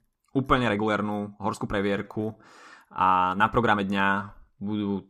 úplne regulérnu horskú previerku a na programe dňa budú